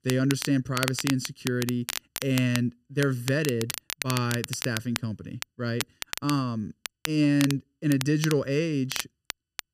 They understand privacy and security, and they're vetted by the staffing company, right? Um, and in a digital age,